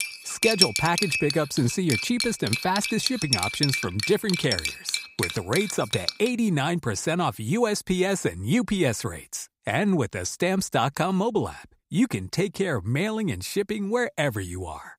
Schedule package pickups and see your cheapest and fastest shipping options from different carriers. With rates up to 89% off USPS and UPS rates. And with the Stamps.com mobile app, you can take care of mailing and shipping wherever you are.